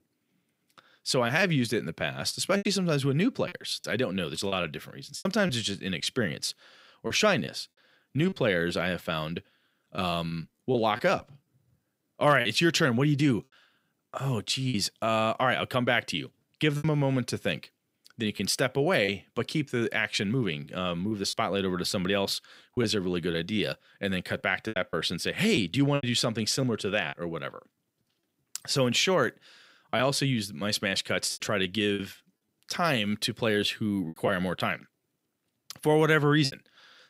so, I have used it in the past, especially sometimes with new players. I don't know. There's a lot of different reasons. Sometimes it's just inexperience or shyness. New players, I have found, um, will lock up. All right, it's your turn. What do you do? Oh, geez. Uh, all right, I'll come back to you. Give them a moment to think. Then you can step away, but keep the action moving. Uh, move the spotlight over to somebody else who has a really good idea and then cut back to that person and say, hey, do you want to do something similar to that or whatever? So, in short, I also use my smash cuts to try to give time to players who require more time for whatever reason.